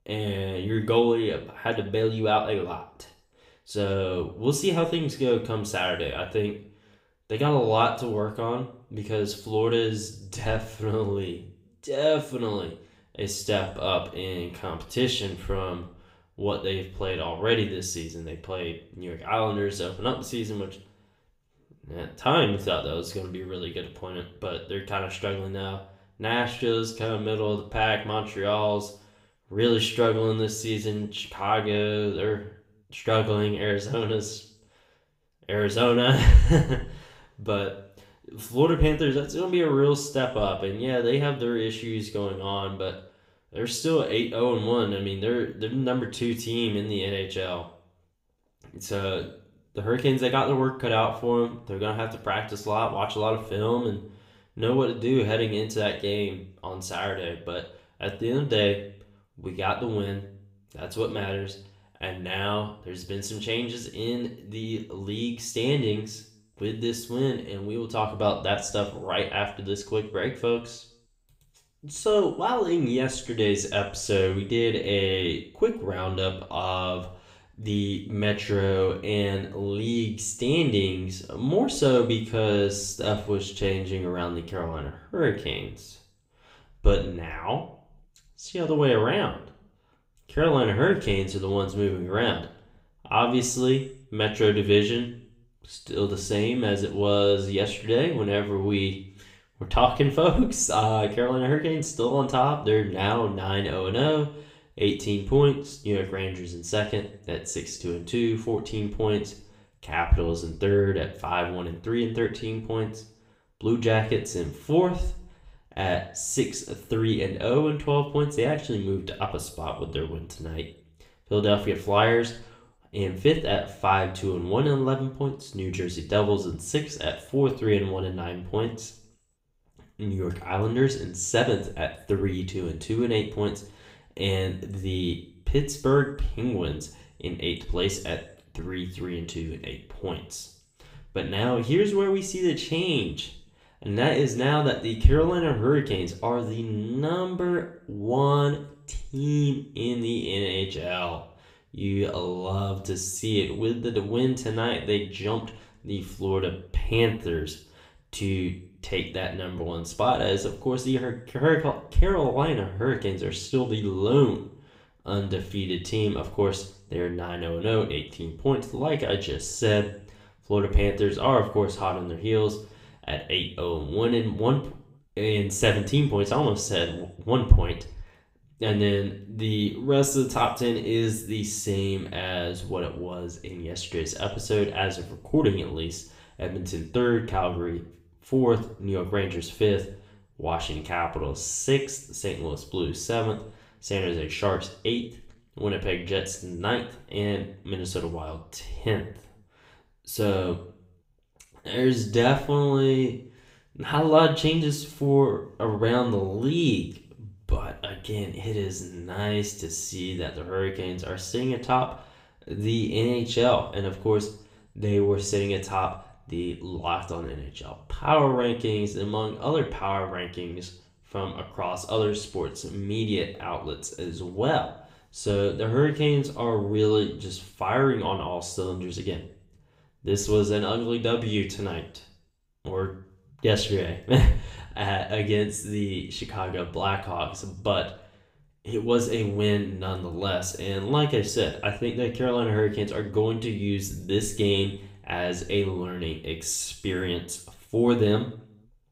And your goalie had to bail you out a lot. So we'll see how things go come Saturday. I think they got a lot to work on because Florida's definitely, definitely a step up in competition from what they've played already this season. They played New York Islanders open up the season, which at the time you thought that was going to be a really good appointment, but they're kind of struggling now. Nashville's kind of middle of the pack. Montreal's really struggling this season. Chicago, they're struggling Arizona's Arizona, but Florida Panthers that's gonna be a real step up and yeah they have their issues going on, but they're still eight oh and one I mean they're they're the number two team in the NHL so the hurricanes they got their work cut out for them they're gonna to have to practice a lot, watch a lot of film and know what to do heading into that game on Saturday, but at the end of the day, we got the win. that's what matters. And now there's been some changes in the league standings with this win. And we will talk about that stuff right after this quick break, folks. So, while in yesterday's episode, we did a quick roundup of the Metro and league standings, more so because stuff was changing around the Carolina Hurricanes. But now it's the other way around. Carolina Hurricanes are the ones moving around. Obviously, Metro Division still the same as it was yesterday whenever we were talking, folks. Uh, Carolina Hurricanes still on top. They're now 9 0 0, 18 points. New York Rangers in second at 6 2 2, 14 points. Capitals in third at 5 1 and 3, and 13 points. Blue Jackets in fourth. At 6, 3, and 0, and 12 points. They actually moved up a spot with their win tonight. Philadelphia Flyers in fifth at 5, 2, and 1, and 11 points. New Jersey Devils in sixth at 4, 3, and 1, and 9 points. New York Islanders in seventh at 3, 2, and 2, and 8 points. And the Pittsburgh Penguins in eighth place at 3, 3, and 2, and 8 points. But now here's where we see the change. And that is now that the Carolina Hurricanes are the number one team in the NHL. You love to see it. With the win tonight, they jumped the Florida Panthers to take that number one spot. As, of course, the Hur- Carolina Hurricanes are still the lone undefeated team. Of course, they're 9-0-0 and 18 points, like I just said. Florida Panthers are, of course, hot on their heels. At eight oh one and one in seventeen points, I almost said one point, and then the rest of the top ten is the same as what it was in yesterday's episode. As of recording, at least Edmonton third, Calgary fourth, New York Rangers fifth, Washington Capitals sixth, Saint Louis Blues seventh, San Jose Sharks eighth, Winnipeg Jets ninth, and Minnesota Wild tenth. So. There's definitely not a lot of changes for around the league, but again, it is nice to see that the Hurricanes are sitting atop the NHL. And of course, they were sitting atop the locked on NHL power rankings, among other power rankings from across other sports media outlets as well. So the Hurricanes are really just firing on all cylinders again. This was an ugly W tonight or yesterday against the Chicago Blackhawks, but it was a win nonetheless. And like I said, I think the Carolina Hurricanes are going to use this game as a learning experience for them